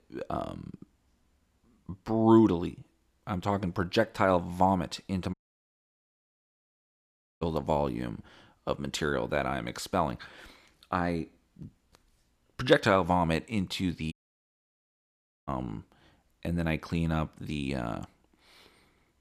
um, brutally i'm talking projectile vomit into my handle the volume of material that i'm expelling i projectile vomit into the um, and then I clean up the uh,